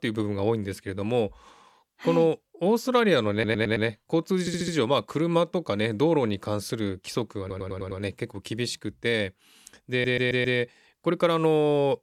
いう部分が多いんですけれども、はい、このオーストラリアのね交通事情、まあ、車とかね道路に関する規則はね結構厳しくて。でこれからの